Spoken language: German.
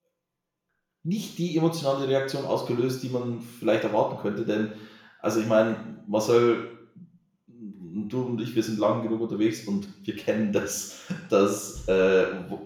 nicht die emotionale Reaktion ausgelöst, die man vielleicht erwarten könnte. Denn also ich meine, Marcel. Du und ich, wir sind lang genug unterwegs und wir kennen das, dass